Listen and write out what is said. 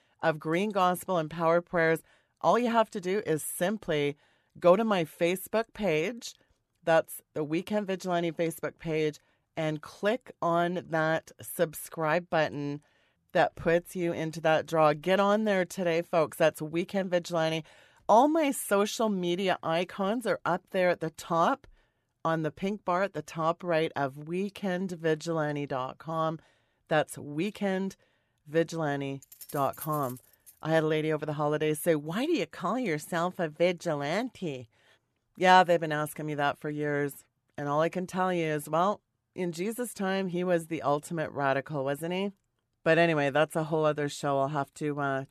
of Green Gospel and Power Prayers. All you have to do is simply go to my Facebook page. That's the Weekend Vigilante Facebook page and click on that subscribe button that puts you into that draw. Get on there today, folks. That's Weekend Vigilante. All my social media icons are up there at the top on the pink bar at the top right of weekendvigilante.com. That's weekendvigilante.com. I had a lady over the holidays say, Why do you call yourself a vigilante? Yeah, they've been asking me that for years. And all I can tell you is, well, in Jesus' time, he was the ultimate radical, wasn't he? But anyway, that's a whole other show. I'll have to uh,